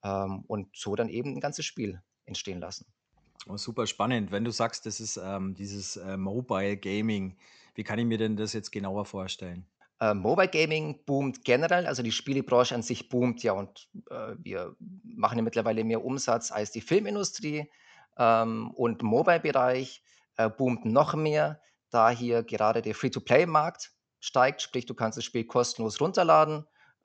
und so dann eben ein ganzes Spiel entstehen lassen. Oh, super spannend, wenn du sagst, das ist ähm, dieses äh, Mobile Gaming. Wie kann ich mir denn das jetzt genauer vorstellen? Ähm, Mobile Gaming boomt generell, also die Spielebranche an sich boomt ja und äh, wir machen ja mittlerweile mehr Umsatz als die Filmindustrie ähm, und Mobile Bereich äh, boomt noch mehr, da hier gerade der Free-to-Play-Markt steigt, sprich du kannst das Spiel kostenlos runterladen